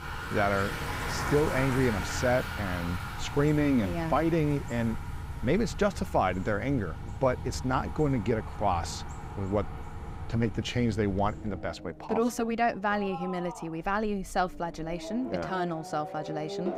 that are still angry and upset and screaming and yeah. fighting. And maybe it's justified in their anger, but it's not going to get across with what. To make the change they want in the best way possible. But also, we don't value humility. We value self-flagellation, yeah. eternal self-flagellation.